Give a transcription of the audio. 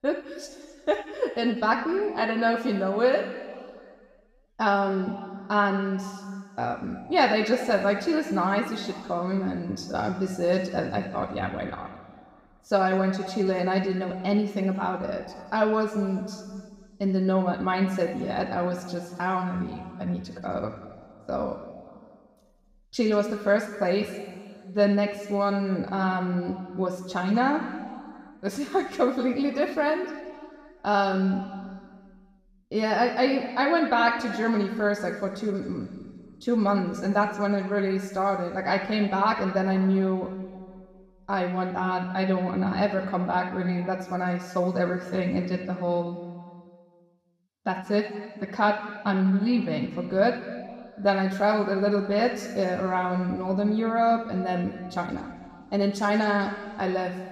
in Wacken. I don't know if you know it. Um, and. Um, yeah, they just said, like, Chile's nice. You should come and uh, visit. And I thought, yeah, why not? So I went to Chile and I didn't know anything about it. I wasn't in the nomad mindset yet. I was just, I want to leave. I need to go. So Chile was the first place. The next one um, was China. It was completely different. Um, yeah, I, I I went back to Germany first, like, for two Two months, and that's when it really started. Like I came back, and then I knew I want that. I don't want to ever come back. Really, And that's when I sold everything and did the whole. That's it. The cut. I'm leaving for good. Then I traveled a little bit uh, around Northern Europe, and then China. And in China, I left